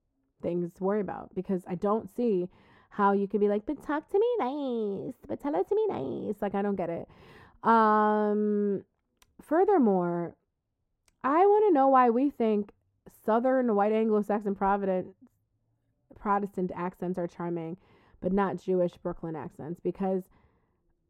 things to worry about because I don't see how you could be like, but talk to me nice. But tell it to me nice. Like I don't get it. Um furthermore, I wanna know why we think Southern white Anglo-Saxon Providence protestant accents are charming but not jewish brooklyn accents because